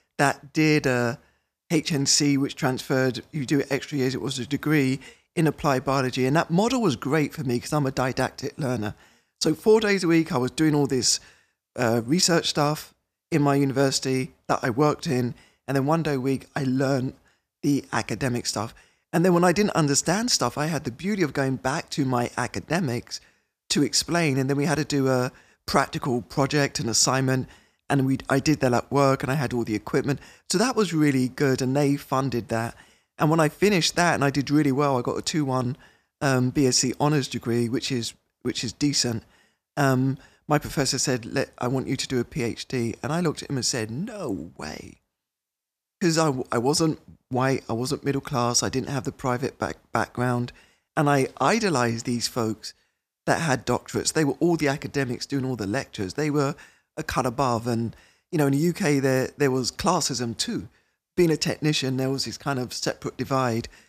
that did a hnc, which transferred you do it extra years. it was a degree. In applied biology, and that model was great for me because I'm a didactic learner. So four days a week, I was doing all this uh, research stuff in my university that I worked in, and then one day a week, I learned the academic stuff. And then when I didn't understand stuff, I had the beauty of going back to my academics to explain. And then we had to do a practical project and assignment, and we I did that at work, and I had all the equipment. So that was really good, and they funded that and when i finished that and i did really well i got a 2-1 um, bsc honors degree which is, which is decent um, my professor said Let, i want you to do a phd and i looked at him and said no way because I, w- I wasn't white i wasn't middle class i didn't have the private back- background and i idolized these folks that had doctorates they were all the academics doing all the lectures they were a cut above and you know in the uk there, there was classism too being a technician, there was this kind of separate divide,